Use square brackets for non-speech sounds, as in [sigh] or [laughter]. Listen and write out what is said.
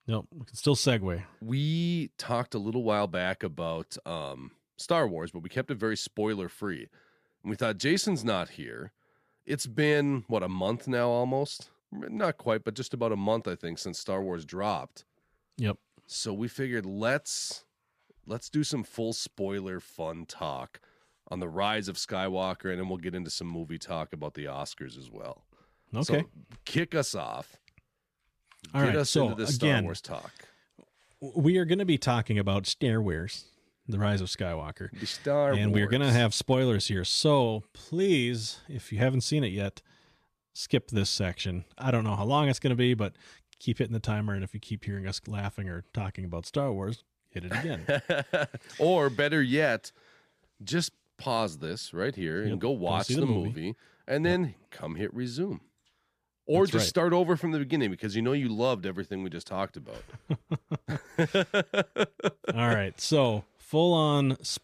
No, nope, we can still segue. We talked a little while back about um, Star Wars, but we kept it very spoiler-free. And we thought Jason's not here. It's been what, a month now almost? Not quite, but just about a month, I think, since Star Wars dropped. Yep. So we figured let's let's do some full spoiler fun talk on the rise of Skywalker. And then we'll get into some movie talk about the Oscars as well. Okay. So kick us off. All get right. us so into this again, star Wars talk. we are going to be talking about Star Wars: the rise of Skywalker the star and we're going to have spoilers here. So please, if you haven't seen it yet, skip this section. I don't know how long it's going to be, but keep hitting the timer. And if you keep hearing us laughing or talking about star Wars, hit it again [laughs] or better yet, just. Pause this right here and go yeah, watch the, the movie. movie and then yeah. come hit resume or That's just right. start over from the beginning because you know you loved everything we just talked about. [laughs] [laughs] All right, so full- on